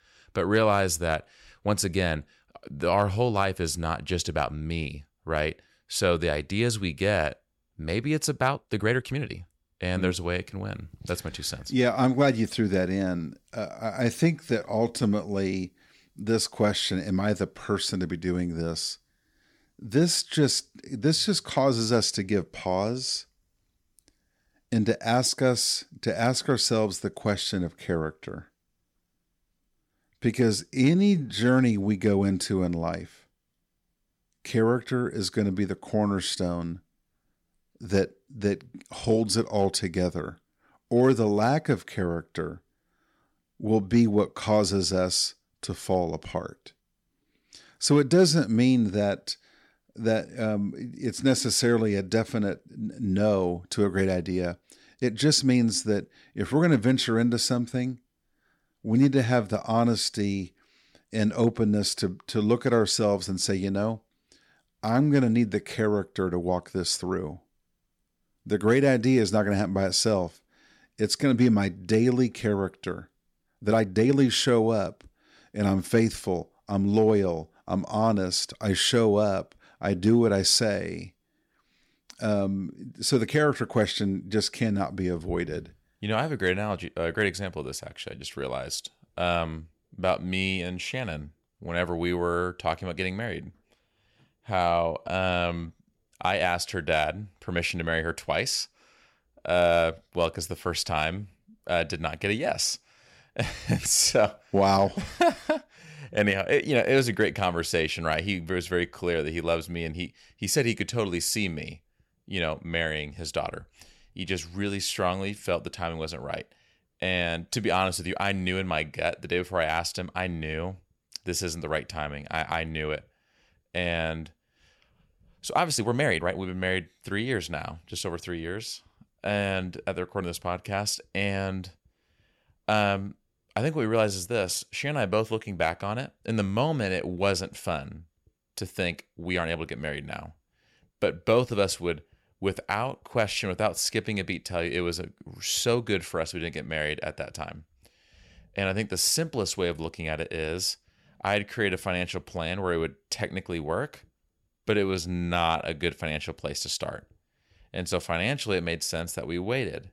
But realize that once again, our whole life is not just about me, right? So the ideas we get, maybe it's about the greater community. And there's a way it can win. That's my two cents. Yeah, I'm glad you threw that in. Uh, I think that ultimately, this question, "Am I the person to be doing this?" This just this just causes us to give pause and to ask us to ask ourselves the question of character, because any journey we go into in life, character is going to be the cornerstone. That, that holds it all together or the lack of character will be what causes us to fall apart. So it doesn't mean that that um, it's necessarily a definite no to a great idea it just means that if we're going to venture into something we need to have the honesty and openness to to look at ourselves and say you know I'm going to need the character to walk this through. The great idea is not going to happen by itself. It's going to be my daily character that I daily show up and I'm faithful, I'm loyal, I'm honest, I show up, I do what I say. Um, so the character question just cannot be avoided. You know, I have a great analogy, a great example of this, actually, I just realized um, about me and Shannon whenever we were talking about getting married how um, i asked her dad permission to marry her twice uh, well cuz the first time i uh, did not get a yes so wow anyhow it, you know it was a great conversation right he was very clear that he loves me and he he said he could totally see me you know marrying his daughter he just really strongly felt the timing wasn't right and to be honest with you i knew in my gut the day before i asked him i knew this isn't the right timing i i knew it and so obviously we're married right we've been married three years now just over three years and at the recording of this podcast and um, i think what we realize is this she and i both looking back on it in the moment it wasn't fun to think we aren't able to get married now but both of us would without question without skipping a beat tell you it was a, so good for us we didn't get married at that time and i think the simplest way of looking at it is i'd create a financial plan where it would technically work but it was not a good financial place to start, and so financially, it made sense that we waited.